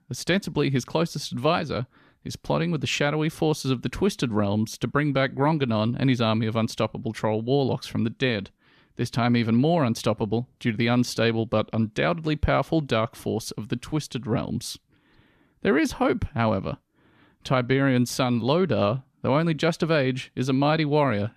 ostensibly his closest advisor, is plotting with the shadowy forces of the Twisted Realms to bring back Gronganon and his army of unstoppable troll warlocks from the dead this time even more unstoppable due to the unstable but undoubtedly powerful dark force of the twisted realms there is hope however tiberian's son lodar though only just of age is a mighty warrior